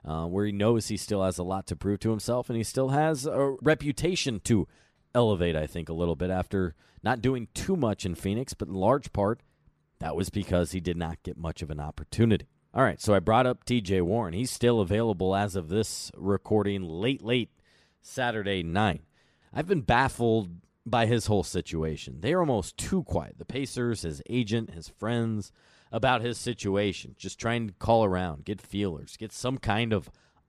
uh, where he knows he still has a lot to prove to himself and he still has a reputation to elevate, I think, a little bit after not doing too much in Phoenix, but in large part. That was because he did not get much of an opportunity. All right, so I brought up TJ Warren. He's still available as of this recording, late, late Saturday night. I've been baffled by his whole situation. They are almost too quiet. The Pacers, his agent, his friends, about his situation, just trying to call around, get feelers, get some kind of